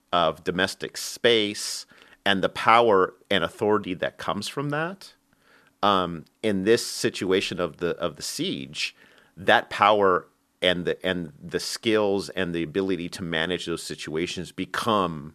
of domestic space. And the power and authority that comes from that, um, in this situation of the of the siege, that power and the and the skills and the ability to manage those situations become